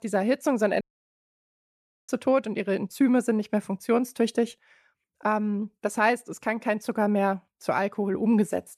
dieser Erhitzung, sind entweder Hefepilze tot und ihre Enzyme sind nicht mehr funktionstüchtig. Ähm, das heißt, es kann kein Zucker mehr zu Alkohol